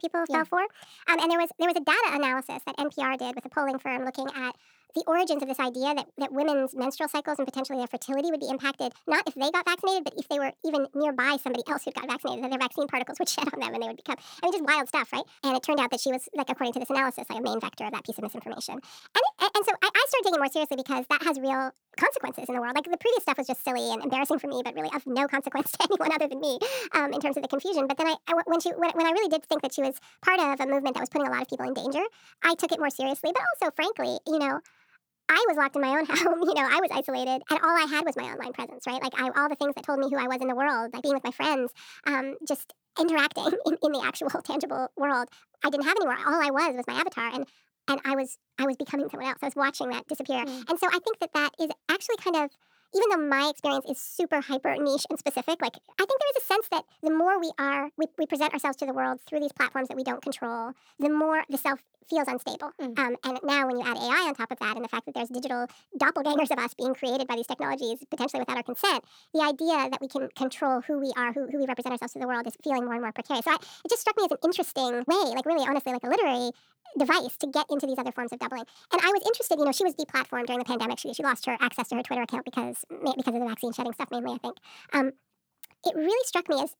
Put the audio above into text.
fell yeah. for um, and there was there was a data analysis that npr did with a polling firm looking at the origins of this idea that that women's menstrual cycles and potentially their fertility would be impacted not if they got vaccinated but if they were even nearby somebody else who'd got vaccinated that their vaccine particles would shed on them and they would become i mean just wild stuff right and it turned out that she was like according to this analysis like a main vector of that piece of misinformation and it, and, and so I, I started taking it more seriously because that has real Consequences in the world. Like the previous stuff was just silly and embarrassing for me, but really of no consequence to anyone other than me um, in terms of the confusion. But then I, I when she, when, when I really did think that she was part of a movement that was putting a lot of people in danger, I took it more seriously, but also frankly, you know. I was locked in my own home, you know. I was isolated, and all I had was my online presence, right? Like I, all the things that told me who I was in the world, like being with my friends, um, just interacting in in the actual tangible world, I didn't have anymore. All I was was my avatar, and and I was I was becoming someone else. I was watching that disappear, mm. and so I think that that is actually kind of even though my experience is super hyper niche and specific like i think there is a sense that the more we are we, we present ourselves to the world through these platforms that we don't control the more the self feels unstable mm. um, and now when you add ai on top of that and the fact that there's digital doppelgangers of us being created by these technologies potentially without our consent the idea that we can control who we are, who, who we represent ourselves to the world, is feeling more and more precarious. So I, it just struck me as an interesting way, like really honestly, like a literary device to get into these other forms of doubling. And I was interested, you know, she was deplatformed during the pandemic. She, she lost her access to her Twitter account because, because of the vaccine shedding stuff, mainly, I think. Um, it really struck me as